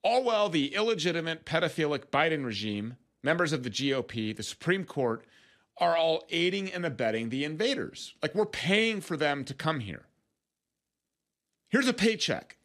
All while the illegitimate pedophilic Biden regime, members of the GOP, the Supreme Court, are all aiding and abetting the invaders. Like we're paying for them to come here. Here's a paycheck.